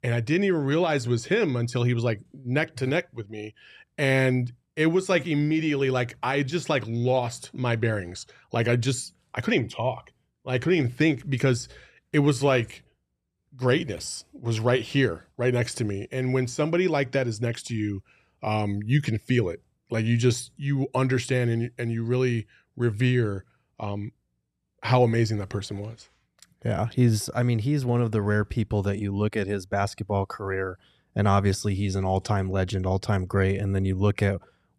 And I didn't even realize it was him until he was like neck to neck with me. And it was like immediately, like I just like lost my bearings. Like I just, I couldn't even talk. Like I couldn't even think because it was like greatness was right here, right next to me. And when somebody like that is next to you, um, you can feel it. Like you just, you understand and, and you really revere, um, how amazing that person was. Yeah, he's I mean he's one of the rare people that you look at his basketball career and obviously he's an all-time legend, all-time great and then you look at